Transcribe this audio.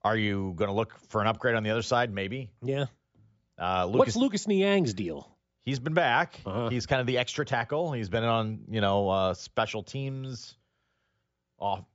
are you going to look for an upgrade on the other side? Maybe. Yeah. Uh, Lucas- What's Lucas Niang's deal? He's been back. Uh-huh. He's kind of the extra tackle. He's been on, you know, uh, special teams, off-